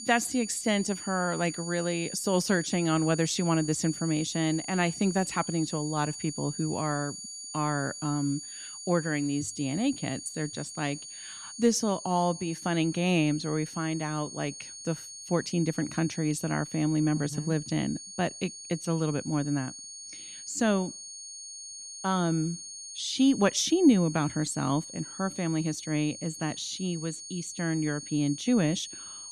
That's the extent of her like really soul searching on whether she wanted this information, and I think that's happening to a lot of people who are are um, ordering these DNA kits. They're just like, this will all be fun and games, where we find out like the fourteen different countries that our family members mm-hmm. have lived in. But it, it's a little bit more than that. So, um, she what she knew about herself and her family history is that she was Eastern European Jewish.